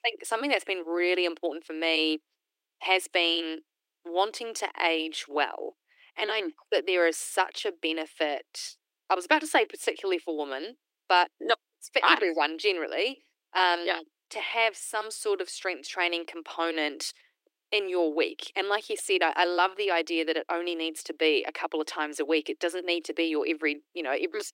something that's been really important for me has been wanting to age well. And I know that there is such a benefit. I was about to say particularly for women, but no, for I, everyone generally. Um yeah. to have some sort of strength training component in your week. And like you said, I, I love the idea that it only needs to be a couple of times a week. It doesn't need to be your every, you know, every